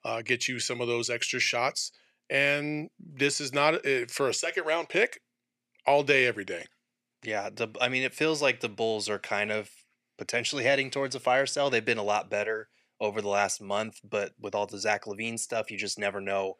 uh get you some of those extra shots. And this is not for a second round pick all day, every day. Yeah. The, I mean, it feels like the Bulls are kind of potentially heading towards a fire cell. They've been a lot better over the last month. But with all the Zach Levine stuff, you just never know